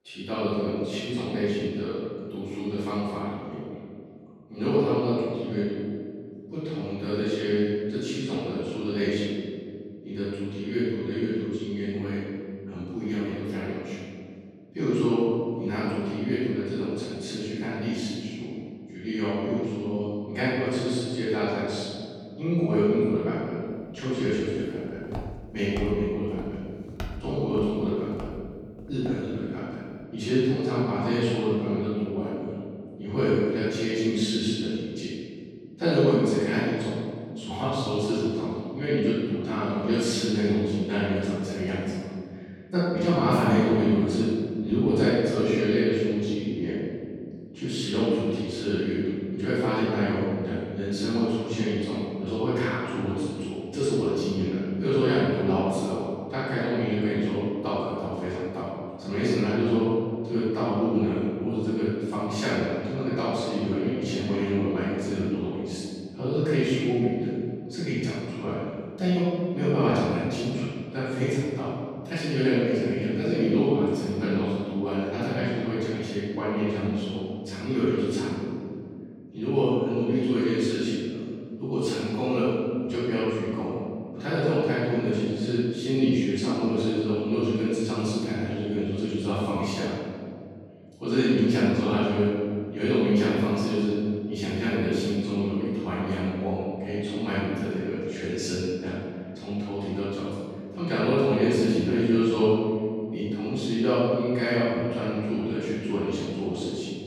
提到的这种七种类型的读书的方法里面，你如果套用到主题阅读，不同的这些这七种的书的类型。你的主题阅读的阅读经验会很不一样，而且都非常有趣。譬如说，你拿主题阅读的这种层次去看历史书，举例哦，譬如说，你看二次世界大战时，英国有英国的版本，丘吉尔丘吉尔版本；美国有美国的版本，中国有中国的版本，日本有日本的版本。你其实通常把这些所有的版本都读完呢，你会有一个比较接近事实的理解。但如果你只看一种，俗话说：“吃什么长什么。”因为你就读他的东西，你就吃那个东西，你当然就会长成这个样子嘛。那比较麻烦的一种阅读呢，是你如果在哲学类的书籍里面去使用主题式的阅读，你就会发现它有怎么讲，人生会出现一种有时候会卡住或执着。这是我的经验来，就如说像你读老子好了，他开宗明义就跟你说：“道可道，非常道。”什么意思呢？他就是说这个道路呢，或者是这个方向呢，它那个道是一个，因为以前文言文嘛，一个字有很多种意思。他说是可以说明的，是可以讲得出来的，但又没有办法讲得很清楚，但非常道。他其实有两个没讲一样，但是你如果把整本《老子》读完呢，他大概就是会讲一些观念，像是说常有就是常无。你如果很努力做一件事情呢，如果成功了，你就不要鞠躬。他的这种态度呢，其实是心理学上，或者是这种，你如果去跟智商师谈，他就是跟你说，这个、就是要放下，或者是你冥想的时候，他就会。有一种冥想方式，就是你想象你的心中有一团阳光，可以充满你的这个全身，这样从头顶到脚趾。他们讲都是同一件事情那意思，就是说你同时要应该要很专注的去做你想做的事情